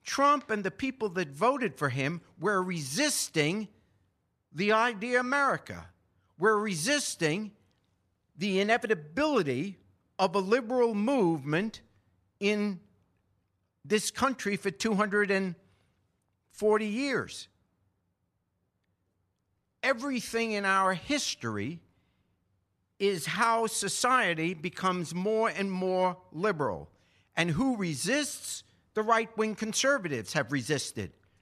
Trump and the people that voted for him were resisting the idea America. We're resisting the inevitability of a liberal movement in this country for 240 years. Everything in our history is how society becomes more and more liberal. And who resists? The right wing conservatives have resisted.